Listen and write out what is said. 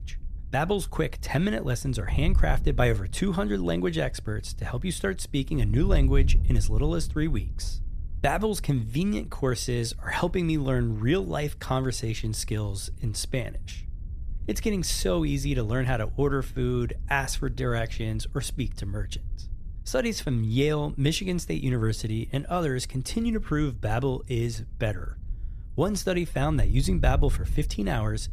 Babel's quick 10 minute lessons are handcrafted by over 200 language experts to help you start speaking a new language in as little as three weeks. Babel's convenient courses are helping me learn real life conversation skills in Spanish. It's getting so easy to learn how to order food, ask for directions, or speak to merchants. Studies from Yale, Michigan State University, and others continue to prove Babel is better. One study found that using Babel for 15 hours